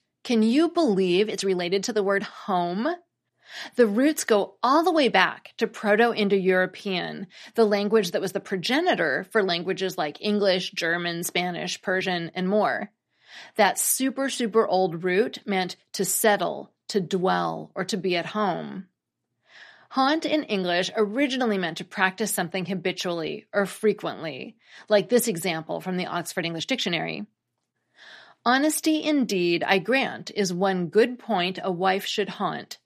Can you believe it's related to the word home? The roots go all the way back to Proto-Indo-European, the language that was the progenitor for languages like English, German, Spanish, Persian, and more. That super, super old root meant to settle, to dwell, or to be at home. Haunt in English originally meant to practice something habitually or frequently, like this example from the Oxford English Dictionary. Honesty, indeed, I grant, is one good point a wife should haunt